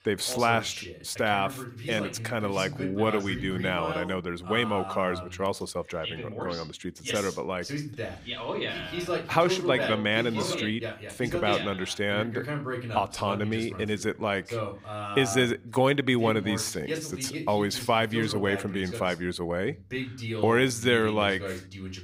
they've slashed staff, and it's kind of like, what do we do now? And I know there's Waymo cars, which are also self-driving, going on the streets, et cetera, but like how should like the man in the street think about and understand autonomy and is it like is, is it going to be one of these things that's always five years away from being five years away or is there like